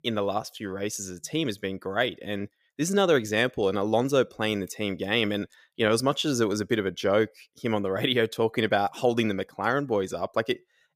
in the last few races as a team has been great. And this is another example, and Alonso playing the team game. And you know, as much as it was a bit of a joke, him on the radio talking about holding the McLaren boys up, like it